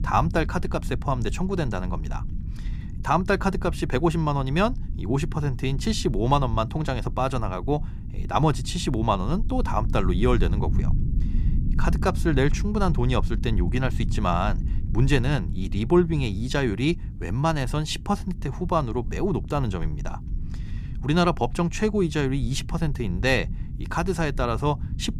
다음 달 카드값에 포함돼 청구된다는 겁니다. 다음 달 카드값이 150만 원이면 이 50%인 75만 원만 통장에서 빠져나가고 나머지 75만 원은 또 다음 달로 이월되는 거고요. 카드 값을 낼 충분한 돈이 없을 땐 욕인할 수 있지만, 문제는 이 리볼빙의 이자율이 웬만해선 10%대 후반으로 매우 높다는 점입니다. 우리나라 법정 최고 이자율이 20%인데, 이 카드사에 따라서